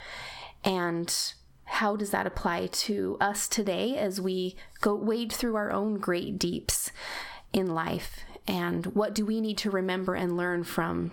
and how does that apply to us today as we go wade through our own great deeps in life and what do we need to remember and learn from